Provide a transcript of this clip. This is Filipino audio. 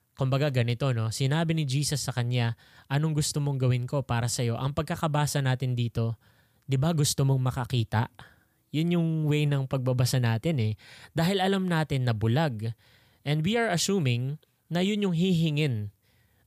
Kumbaga ganito no. Sinabi ni Jesus sa kanya, "Anong gusto mong gawin ko para sa Ang pagkakabasa natin dito, 'di diba, gusto mong makakita? 'Yun yung way ng pagbabasa natin eh. Dahil alam natin na bulag and we are assuming na 'yun yung hihingin.